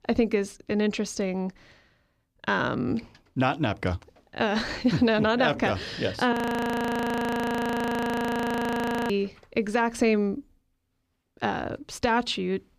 I think is an interesting. Um, not NAPCA. In uh, no, not Epca. Yes. exact same uh, statute